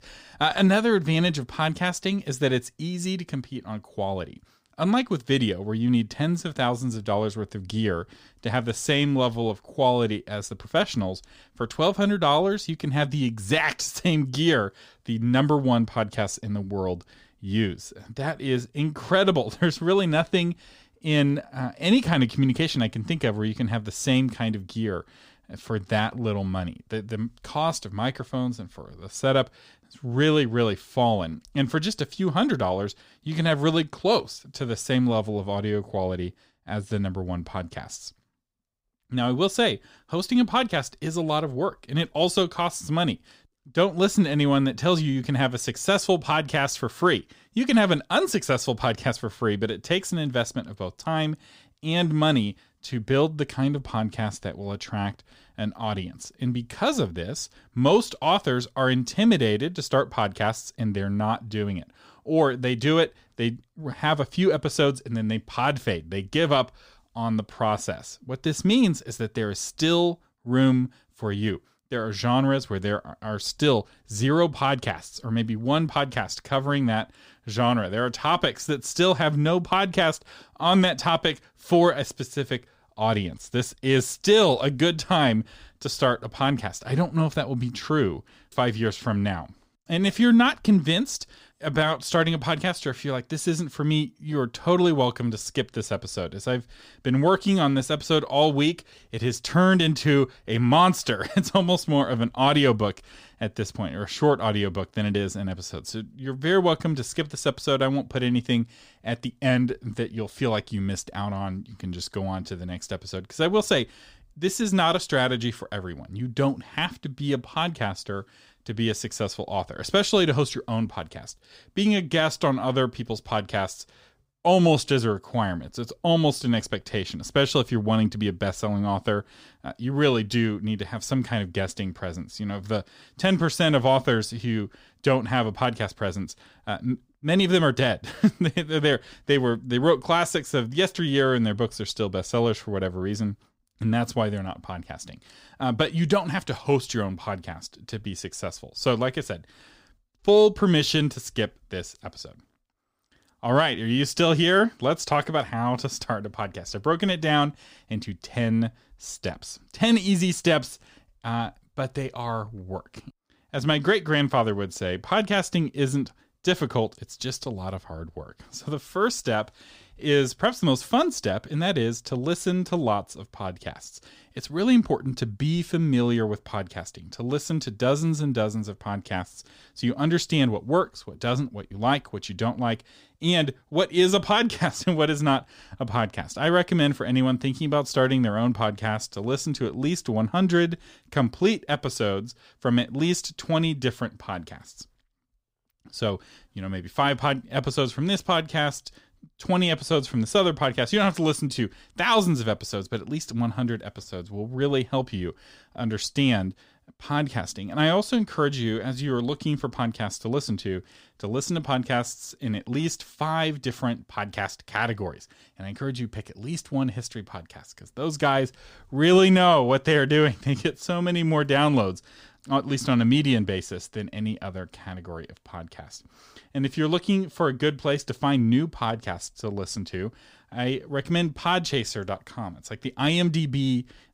Uh, another advantage of podcasting is that it's easy to compete on quality. Unlike with video, where you need tens of thousands of dollars worth of gear to have the same level of quality as the professionals, for $1,200, you can have the exact same gear the number one podcasts in the world use. That is incredible. There's really nothing in uh, any kind of communication I can think of where you can have the same kind of gear for that little money. The, the cost of microphones and for the setup. It's really, really fallen. And for just a few hundred dollars, you can have really close to the same level of audio quality as the number one podcasts. Now, I will say, hosting a podcast is a lot of work and it also costs money. Don't listen to anyone that tells you you can have a successful podcast for free. You can have an unsuccessful podcast for free, but it takes an investment of both time and money. To build the kind of podcast that will attract an audience. And because of this, most authors are intimidated to start podcasts and they're not doing it. Or they do it, they have a few episodes, and then they pod fade, they give up on the process. What this means is that there is still room for you. There are genres where there are still zero podcasts, or maybe one podcast covering that genre. There are topics that still have no podcast on that topic for a specific audience. This is still a good time to start a podcast. I don't know if that will be true five years from now. And if you're not convinced about starting a podcast, or if you're like, this isn't for me, you're totally welcome to skip this episode. As I've been working on this episode all week, it has turned into a monster. It's almost more of an audiobook at this point, or a short audiobook than it is an episode. So you're very welcome to skip this episode. I won't put anything at the end that you'll feel like you missed out on. You can just go on to the next episode. Because I will say, this is not a strategy for everyone. You don't have to be a podcaster to be a successful author, especially to host your own podcast. Being a guest on other people's podcasts almost is a requirement. So it's almost an expectation, especially if you're wanting to be a best-selling author. Uh, you really do need to have some kind of guesting presence. You know the 10% of authors who don't have a podcast presence, uh, m- many of them are dead. they, they're, they're, they were They wrote classics of Yesteryear and their books are still bestsellers for whatever reason. And that's why they're not podcasting. Uh, but you don't have to host your own podcast to be successful. So, like I said, full permission to skip this episode. All right, are you still here? Let's talk about how to start a podcast. I've broken it down into 10 steps 10 easy steps, uh, but they are work. As my great grandfather would say, podcasting isn't difficult, it's just a lot of hard work. So, the first step. Is perhaps the most fun step, and that is to listen to lots of podcasts. It's really important to be familiar with podcasting, to listen to dozens and dozens of podcasts so you understand what works, what doesn't, what you like, what you don't like, and what is a podcast and what is not a podcast. I recommend for anyone thinking about starting their own podcast to listen to at least 100 complete episodes from at least 20 different podcasts. So, you know, maybe five pod- episodes from this podcast. 20 episodes from this other podcast. You don't have to listen to thousands of episodes, but at least 100 episodes will really help you understand podcasting. And I also encourage you as you are looking for podcasts to listen to, to listen to podcasts in at least 5 different podcast categories. And I encourage you pick at least one history podcast cuz those guys really know what they're doing. They get so many more downloads. Well, at least on a median basis, than any other category of podcast. And if you're looking for a good place to find new podcasts to listen to, I recommend podchaser.com. It's like the IMDb